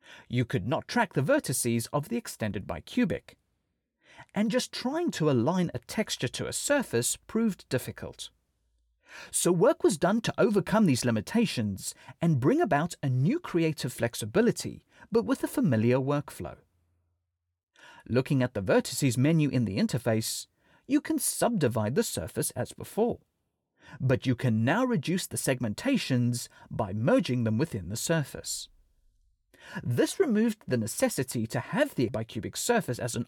You could not track the vertices of the extended by cubic. And just trying to align a texture to a surface proved difficult. So work was done to overcome these limitations and bring about a new creative flexibility, but with a familiar workflow. Looking at the Vertices menu in the interface, you can subdivide the surface as before, but you can now reduce the segmentations by merging them within the surface. This removed the necessity to have the bicubic surface as an